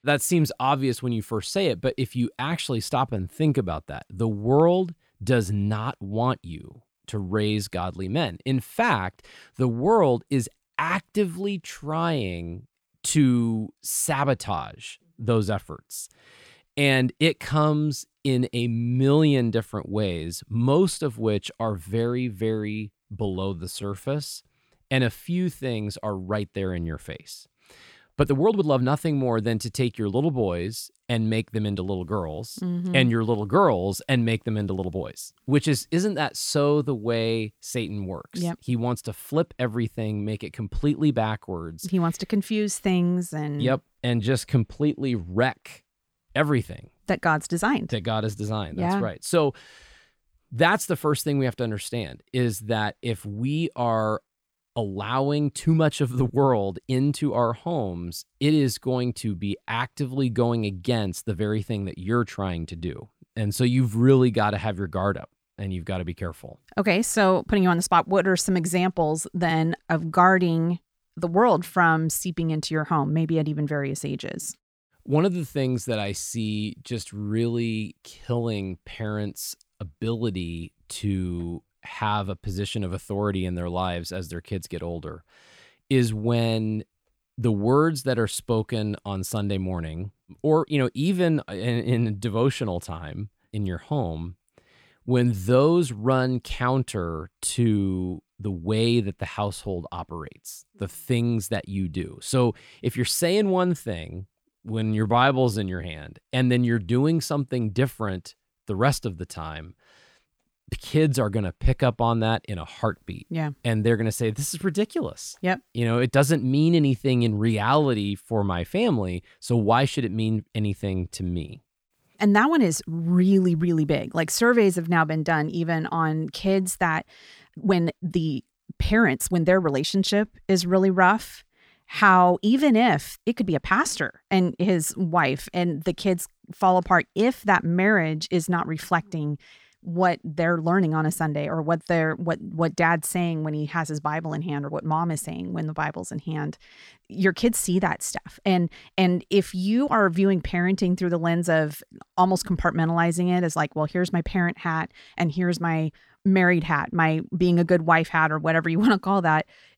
that seems obvious when you first say it, but if you actually stop and think about that, the world does not want you to raise godly men. In fact, the world is actively trying to sabotage those efforts. And it comes in a million different ways, most of which are very, very below the surface. And a few things are right there in your face. But the world would love nothing more than to take your little boys and make them into little girls, mm-hmm. and your little girls and make them into little boys. Which is, isn't that so the way Satan works? Yep. He wants to flip everything, make it completely backwards. He wants to confuse things and. Yep. And just completely wreck everything that God's designed. That God has designed. That's yeah. right. So that's the first thing we have to understand is that if we are. Allowing too much of the world into our homes, it is going to be actively going against the very thing that you're trying to do. And so you've really got to have your guard up and you've got to be careful. Okay. So, putting you on the spot, what are some examples then of guarding the world from seeping into your home, maybe at even various ages? One of the things that I see just really killing parents' ability to have a position of authority in their lives as their kids get older is when the words that are spoken on Sunday morning or you know even in, in devotional time in your home when those run counter to the way that the household operates the things that you do so if you're saying one thing when your bible's in your hand and then you're doing something different the rest of the time Kids are going to pick up on that in a heartbeat. Yeah. And they're going to say, this is ridiculous. Yep. You know, it doesn't mean anything in reality for my family. So why should it mean anything to me? And that one is really, really big. Like surveys have now been done even on kids that when the parents, when their relationship is really rough, how even if it could be a pastor and his wife and the kids fall apart, if that marriage is not reflecting what they're learning on a Sunday or what they're what, what dad's saying when he has his Bible in hand or what mom is saying when the Bible's in hand. Your kids see that stuff. And and if you are viewing parenting through the lens of almost compartmentalizing it as like, well, here's my parent hat and here's my married hat, my being a good wife hat or whatever you want to call that,